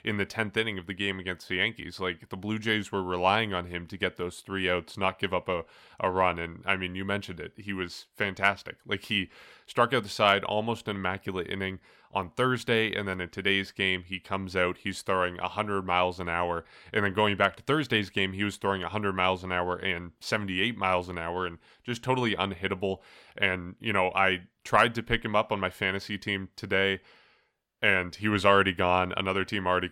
in the 10th inning of the game against the yankees. like the blue jays were relying on him to get those three outs, not give up a, a run. and i mean, you mentioned it, he was fantastic. like he struck out the side almost an immaculate inning on thursday. and then in today's game, he comes out, he's throwing 100 miles an hour. And then going back to Thursday's game, he was throwing 100 miles an hour and 78 miles an hour and just totally unhittable. And, you know, I tried to pick him up on my fantasy team today and he was already gone. Another team already